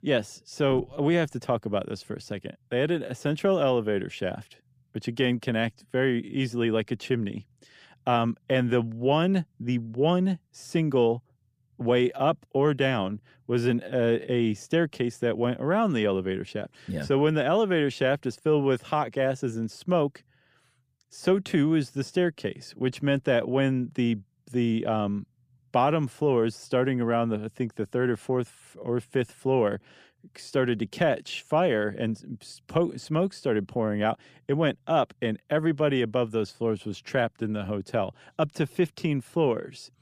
yes so we have to talk about this for a second they added a central elevator shaft which again can act very easily like a chimney um, and the one the one single Way up or down was in a, a staircase that went around the elevator shaft. Yeah. So when the elevator shaft is filled with hot gases and smoke, so too is the staircase, which meant that when the, the, um, bottom floors starting around the i think the third or fourth or fifth floor started to catch fire and smoke started pouring out it went up and everybody above those floors was trapped in the hotel up to 15 floors